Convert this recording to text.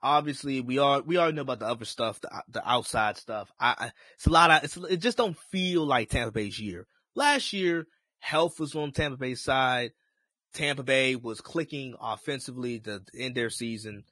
obviously we are we already know about the other stuff, the, the outside stuff. I, I it's a lot of it. It just don't feel like Tampa Bay's year. Last year, health was on Tampa Bay's side. Tampa Bay was clicking offensively the end their season.